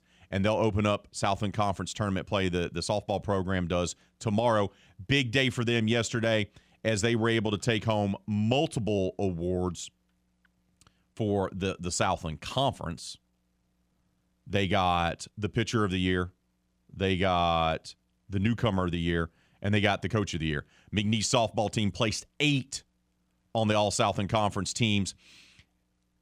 And they'll open up Southland Conference tournament play. The, the softball program does tomorrow. Big day for them yesterday as they were able to take home multiple awards for the, the Southland Conference. They got the pitcher of the year, they got the newcomer of the year, and they got the coach of the year. McNeese softball team placed eight on the all Southland Conference teams.